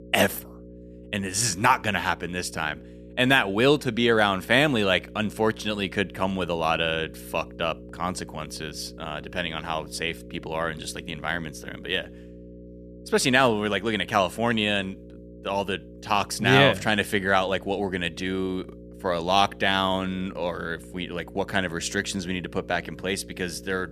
ever. and this is not gonna happen this time. And that will to be around family like unfortunately could come with a lot of fucked up consequences, uh, depending on how safe people are and just like the environments they're in. but yeah, Especially now, when we're like looking at California and all the talks now yeah. of trying to figure out like what we're going to do for a lockdown or if we like what kind of restrictions we need to put back in place because they're